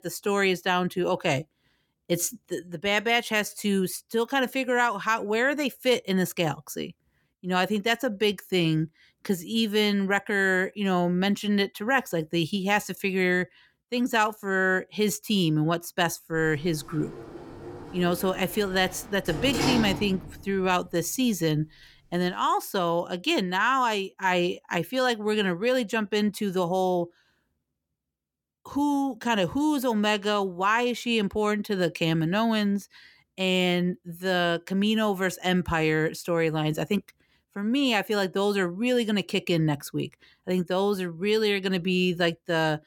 the story is down to okay, it's the the bad batch has to still kind of figure out how where they fit in this galaxy. You know, I think that's a big thing. Because even Wrecker, you know, mentioned it to Rex. Like the, he has to figure things out for his team and what's best for his group. You know, so I feel that's that's a big theme I think throughout this season. And then also, again, now I I I feel like we're gonna really jump into the whole who kind of who is Omega? Why is she important to the Caminoans and the Camino versus Empire storylines? I think. For me, I feel like those are really going to kick in next week. I think those are really are going to be like the